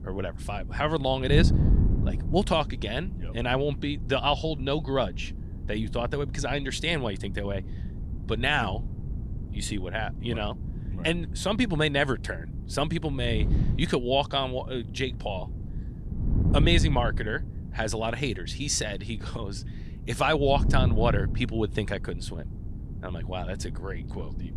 or whatever five however long it is like we'll talk again yep. and I won't be the I'll hold no grudge that you thought that way because I understand why you think that way but now you see what happened right. you know right. and some people may never turn some people may you could walk on uh, Jake Paul amazing marketer has a lot of haters he said he goes if I walked on water, people would think I couldn't swim. And I'm like, wow, that's a great quote,